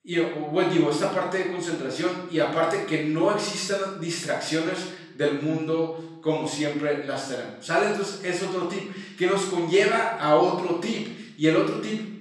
digo, esta parte de concentración y aparte que no existan distracciones del mundo como siempre las tenemos. ¿sale? Entonces es otro tip que nos conlleva a otro tip y el otro tip,